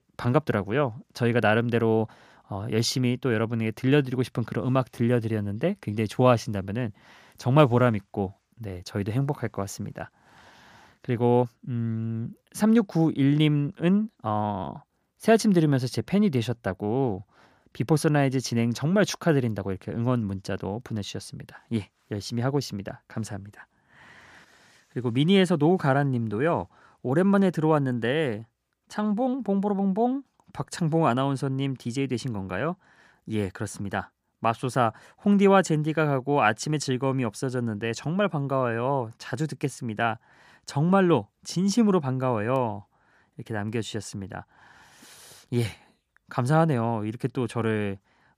반갑더라고요. 저희가 나름대로 어, 열심히 또 여러분에게 들려드리고 싶은 그런 음악 들려드렸는데 굉장히 좋아하신다면은 정말 보람 있고 네, 저희도 행복할 것 같습니다. 그리고 음 3691님은 어 새아침 들으면서 제 팬이 되셨다고 비포스나이즈 진행 정말 축하드린다고 이렇게 응원 문자도 보내 주셨습니다. 예, 열심히 하고 있습니다. 감사합니다. 그리고 미니에서노 가란 님도요. 오랜만에 들어왔는데 창봉 봉보로봉봉 박창봉 아나운서님 DJ 되신 건가요? 예, 그렇습니다. 맛소사 홍디와 젠디가 가고 아침의 즐거움이 없어졌는데 정말 반가워요. 자주 듣겠습니다. 정말로 진심으로 반가워요. 이렇게 남겨 주셨습니다. 예. 감사하네요. 이렇게 또 저를